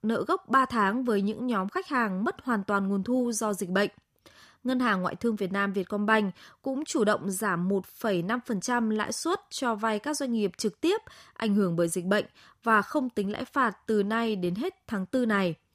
nợ gốc 3 tháng với những nhóm khách hàng mất hoàn toàn nguồn thu do dịch bệnh. Ngân hàng ngoại thương Việt Nam Vietcombank cũng chủ động giảm 1,5% lãi suất cho vay các doanh nghiệp trực tiếp ảnh hưởng bởi dịch bệnh và không tính lãi phạt từ nay đến hết tháng 4 này.